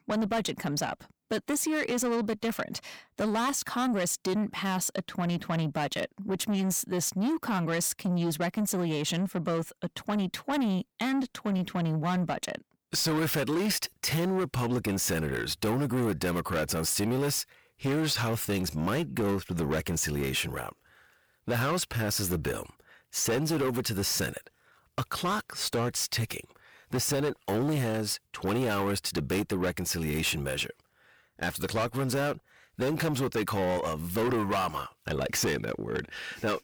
when the budget comes up. But this year is a little bit different. The last Congress didn't pass a 2020 budget, which means this new Congress can use reconciliation for both a 2020 and 2021 budget. So, if at least 10 Republican senators don't agree with Democrats on stimulus, here's how things might go through the reconciliation route. The House passes the bill, sends it over to the Senate, a clock starts ticking. The Senate only has 20 hours to debate the reconciliation measure. After the clock runs out, then comes what they call a voterama. I like saying that word. Now,